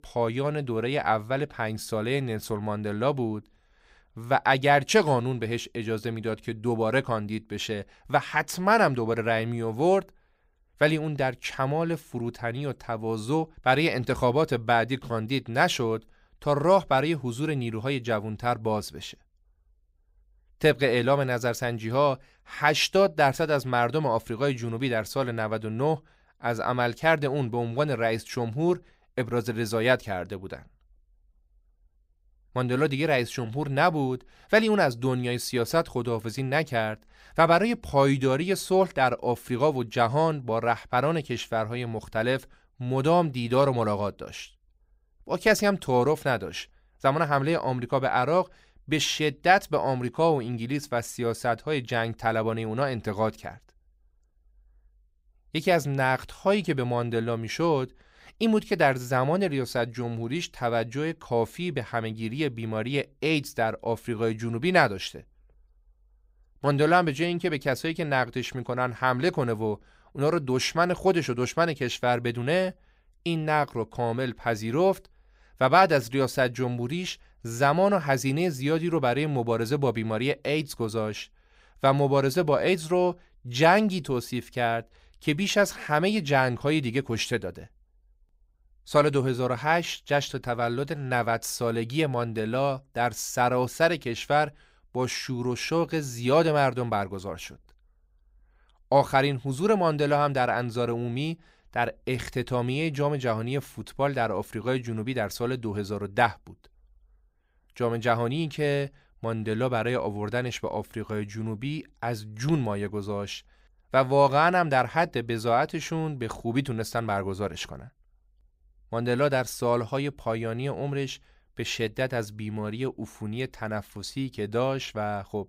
پایان دوره اول پنج ساله نیلسون ماندلا بود و اگرچه قانون بهش اجازه میداد که دوباره کاندید بشه و حتما هم دوباره رأی می آورد ولی اون در کمال فروتنی و تواضع برای انتخابات بعدی کاندید نشد تا راه برای حضور نیروهای جوانتر باز بشه طبق اعلام نظرسنجی ها 80 درصد از مردم آفریقای جنوبی در سال 99 از عملکرد اون به عنوان رئیس جمهور ابراز رضایت کرده بودند. ماندلا دیگه رئیس جمهور نبود ولی اون از دنیای سیاست خداحافظی نکرد و برای پایداری صلح در آفریقا و جهان با رهبران کشورهای مختلف مدام دیدار و ملاقات داشت. با کسی هم تعارف نداشت. زمان حمله آمریکا به عراق به شدت به آمریکا و انگلیس و سیاست های جنگ طلبانه ای اونا انتقاد کرد. یکی از نقدهایی که به ماندلا می شد این بود که در زمان ریاست جمهوریش توجه کافی به همگیری بیماری ایدز در آفریقای جنوبی نداشته. ماندلا هم به جای اینکه به کسایی که نقدش میکنن حمله کنه و اونا رو دشمن خودش و دشمن کشور بدونه این نقد رو کامل پذیرفت و بعد از ریاست جمهوریش زمان و هزینه زیادی رو برای مبارزه با بیماری ایدز گذاشت و مبارزه با ایدز رو جنگی توصیف کرد که بیش از همه جنگ های دیگه کشته داده. سال 2008 جشن تولد 90 سالگی ماندلا در سراسر کشور با شور و شوق زیاد مردم برگزار شد. آخرین حضور ماندلا هم در انظار عمومی در اختتامیه جام جهانی فوتبال در آفریقای جنوبی در سال 2010 بود. جام جهانی که ماندلا برای آوردنش به آفریقای جنوبی از جون مایه گذاشت و واقعا هم در حد بزاعتشون به خوبی تونستن برگزارش کنن ماندلا در سالهای پایانی عمرش به شدت از بیماری عفونی تنفسی که داشت و خب